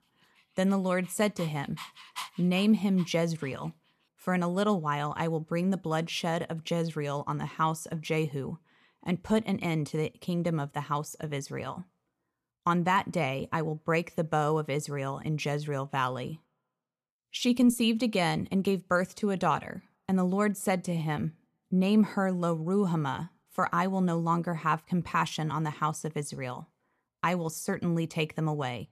Then the Lord said to him, Name him Jezreel, for in a little while I will bring the bloodshed of Jezreel on the house of Jehu, and put an end to the kingdom of the house of Israel. On that day I will break the bow of Israel in Jezreel Valley. She conceived again and gave birth to a daughter, and the Lord said to him, Name her Loruhama. For I will no longer have compassion on the house of Israel. I will certainly take them away.